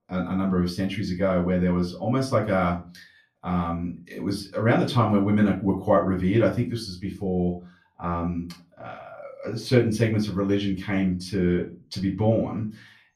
a, a number of centuries ago, where there was almost like a, um, it was around the time where women were quite revered. I think this was before. Um, uh, Certain segments of religion came to to be born,